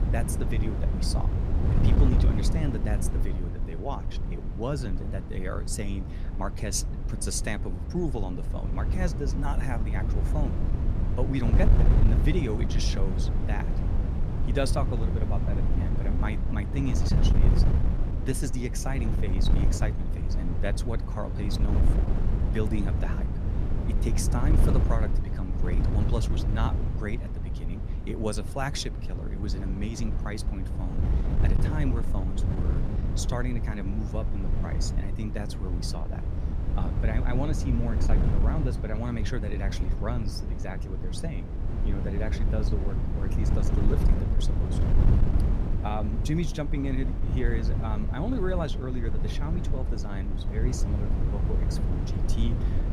That's the video that we saw. And people need to understand that that's the video that they watched. It wasn't that they are saying Marquez puts a stamp of approval on the phone. Marquez does not have the actual phone, but we don't get that. In the video, it just shows that. He does talk a little bit about that at the end, but my my thing is essentially is. This is the exciting phase, the excitement phase, and that's what Carl Pay is known for building up the hype. It takes time for the product to become great. OnePlus was not great at the beginning. It was a flagship killer. It was an amazing price point phone at a time where phones were starting to kind of move up in the price. And I think that's where we saw that. Uh, but I, I want to see more excitement around this. But I want to make sure that it actually runs exactly what they're saying. You know, that it actually does the work, or at least does the lifting that they're supposed to. Um, Jimmy's jumping in here is um, I only realized earlier that the Xiaomi 12 design was very similar to the Poco X4 GT